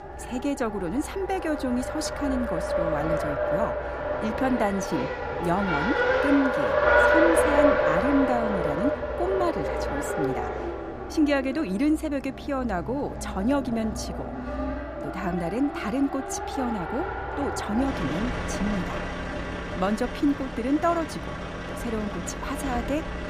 세계적으로는 300여 종이 서식하는 것으로 알려져 있고요. 일편단심, 영원, 끈기, 섬세한 아름다움이라는 꽃말을 가지고 있습니다. 신기하게도 이른 새벽에 피어나고 저녁이면 지고 또 다음 날엔 다른 꽃이 피어나고 또 저녁이면 집니다. 먼저 핀 꽃들은 떨어지고 또 새로운 꽃이 화사하게